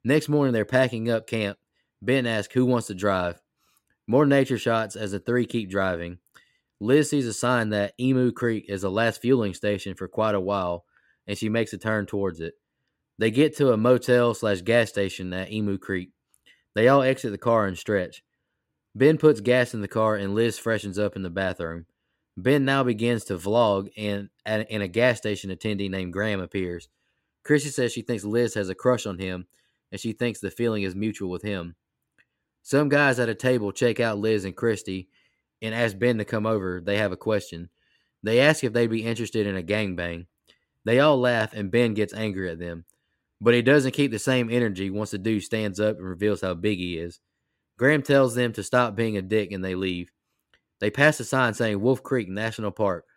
Next morning, they're packing up camp. Ben asks who wants to drive. More nature shots as the three keep driving. Liz sees a sign that Emu Creek is the last fueling station for quite a while, and she makes a turn towards it. They get to a motel-slash-gas station at Emu Creek. They all exit the car and stretch. Ben puts gas in the car, and Liz freshens up in the bathroom. Ben now begins to vlog, and, and a gas station attendee named Graham appears. Christy says she thinks Liz has a crush on him, and she thinks the feeling is mutual with him. Some guys at a table check out Liz and Christy, and ask Ben to come over. They have a question. They ask if they'd be interested in a gangbang. They all laugh, and Ben gets angry at them. But he doesn't keep the same energy once the dude stands up and reveals how big he is. Graham tells them to stop being a dick and they leave. They pass a sign saying Wolf Creek National Park,